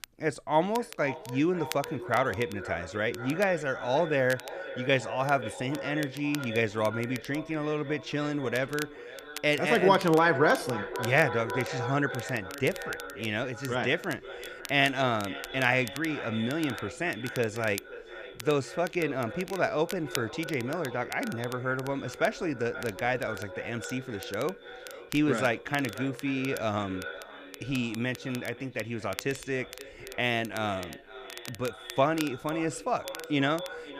it's almost like you and the fucking crowd are hypnotized, right? You guys are all there. You guys all have the same energy. You guys are all maybe drinking a little bit, chilling, whatever. And, that's and, like and, watching live wrestling. Yeah, dog. It's just hundred percent different. You know, it's just right. different. And um and I agree a million percent because like those fucking um people that opened for T J Miller, dog. I'd never heard of them, especially the the guy that was like the MC for the show. He was right. like kind of goofy. Um, he mentioned I think that he was autistic, and um, but funny, funny as fuck. You know,